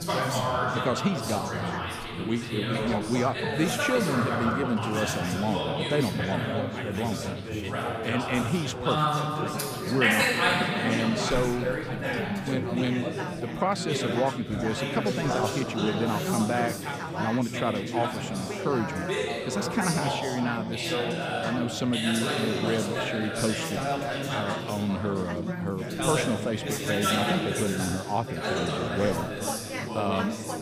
because he's God's. We you know we are, these children have been given to us on loan, but they don't belong to us. They belong to him, and and he's perfect. We're not, and so. When, when the process of walking through this a couple of things i'll hit you with then i'll come back and i want to try to offer some encouragement because that's kind of how sherry and i this i know some of you may have read what sherry posted uh, on her, uh, her personal facebook page and i think they put it on her author page as well um,